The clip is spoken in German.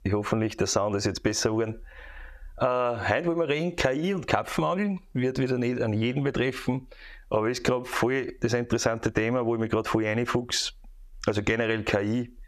Hoffentlich, der Sound ist jetzt besser geworden. Äh, Heut wollen wir reden, KI und Kapfenangeln, wird wieder nicht an jeden betreffen, aber es ist gerade voll das interessante Thema, wo ich mich gerade voll Fuchs, Also generell KI,